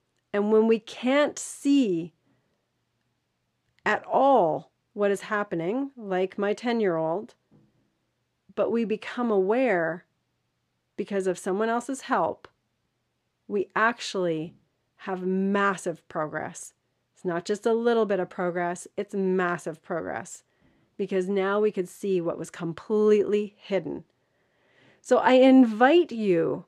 And when we can't see at all what is happening, like my 10 year old, but we become aware because of someone else's help we actually have massive progress it's not just a little bit of progress it's massive progress because now we could see what was completely hidden so i invite you